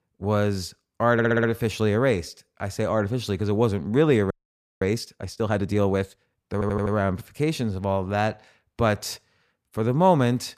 was artificially erased. I say artificially because it wasn't really erased. I still had to deal with the ramifications of all of that, but for the moment,